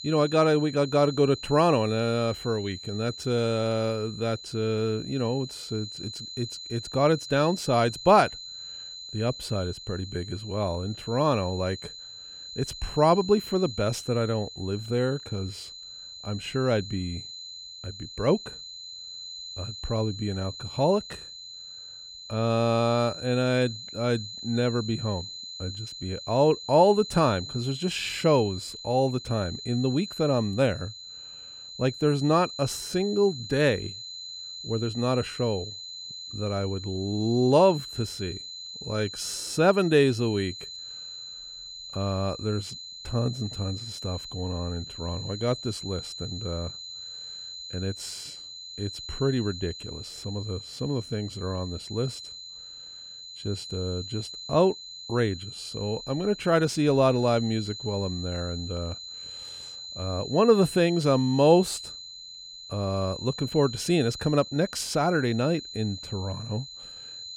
you know I got I got to go to Toronto and, uh, for a week and that's uh, that's uh, you know it's, it's it's it's it's got its downsides but the upside is pretty big as well in Toronto like it's probably for the best that I don't live there cuz I'm sure I'd be I'd be broke I'd probably be an alcoholic uh, and I'd I'd never be home I'd just be out all the time because there's just shows all the time in the week that I'm there. Like there's not a single day where there's not a show that I would love to see. Like seven days a week, uh, there's tons and tons of stuff going on in Toronto. I got this list and uh, and it's it's pretty ridiculous. Some of the some of the things that are on this list just uh, just out. Outrageous. So I'm gonna try to see a lot of live music while I'm there. And uh uh one of the things I'm most uh looking forward to seeing is coming up next Saturday night in Toronto.